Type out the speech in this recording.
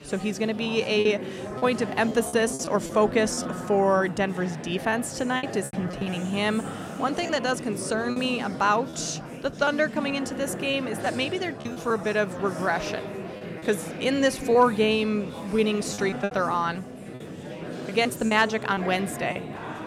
So he's going to be a point of emphasis or focus for Denver's defense tonight, is containing him. One thing that does concern me about the Thunder coming into this game is that maybe they're due for a bit of regression cuz in this four game winning streak that they're on against the magic on Wednesday